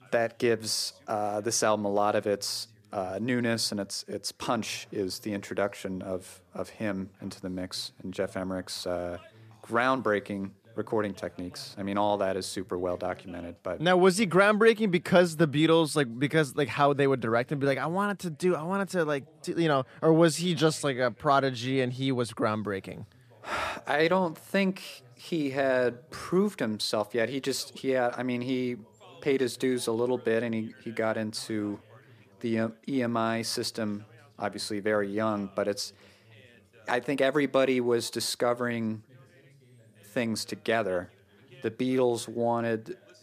that gives uh, this album a lot of its uh, newness and its, its punch is the introduction of of him into the mix and Jeff Emmerich's. Uh, groundbreaking recording techniques i mean all that is super well documented but now was he groundbreaking because the beatles like because like how they would direct and be like i wanted to do i wanted to like you know or was he just like a prodigy and he was groundbreaking i don't think he had proved himself yet he just he had i mean he paid his dues a little bit and he, he got into the emi system obviously very young but it's i think everybody was discovering Things together. The Beatles wanted